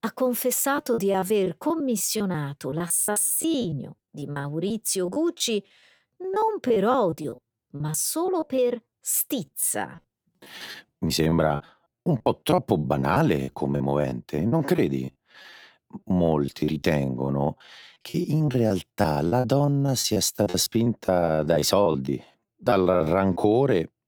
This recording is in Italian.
ha confessato di aver commissionato l'assassinio di Maurizio Gucci, non per odio, ma solo per stizza. Mi sembra un po' troppo banale come movente, non credi? Molti ritengono che in realtà la donna sia stata spinta dai soldi, dal rancore